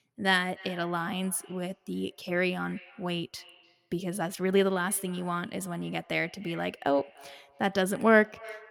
that it aligns with the carry-on weight because that's really the last thing you want is when you get there to be like, "Oh, that doesn't work."